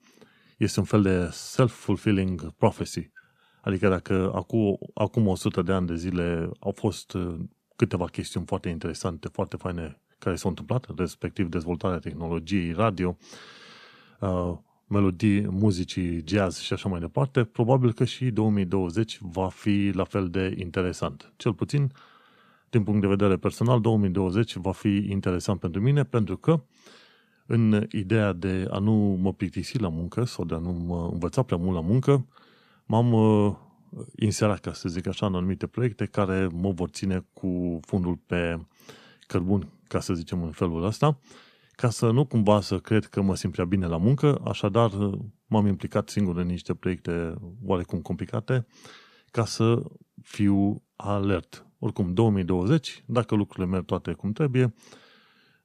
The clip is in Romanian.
este un fel de self-fulfilling prophecy, adică dacă acum, acum 100 de ani de zile au fost câteva chestiuni foarte interesante, foarte faine care s-au întâmplat, respectiv dezvoltarea tehnologiei, radio, uh, melodii, muzicii, jazz și așa mai departe, probabil că și 2020 va fi la fel de interesant. Cel puțin, din punct de vedere personal, 2020 va fi interesant pentru mine, pentru că, în ideea de a nu mă plictisi la muncă sau de a nu mă învăța prea mult la muncă, m-am uh, inserat, ca să zic așa, în anumite proiecte care mă vor ține cu fundul pe cărbun. Ca să zicem în felul acesta, ca să nu cumva să cred că mă simt prea bine la muncă, așadar m-am implicat singur în niște proiecte oarecum complicate ca să fiu alert. Oricum, 2020, dacă lucrurile merg toate cum trebuie,